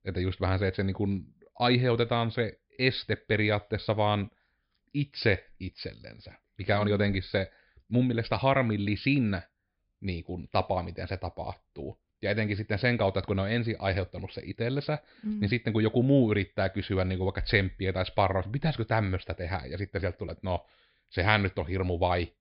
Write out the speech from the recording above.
just vähän se, että se niin kuin aiheutetaan se este periaatteessa vaan itse itsellensä, mikä on jotenkin se mun mielestä harmillisin niin kuin, tapa, miten se tapahtuu. Ja etenkin sitten sen kautta, että kun ne on ensin aiheuttanut se itsellensä, mm. niin sitten kun joku muu yrittää kysyä niin vaikka tsemppiä tai sparraa, että pitäisikö tämmöistä tehdä, ja sitten sieltä tulee, no, sehän nyt on hirmu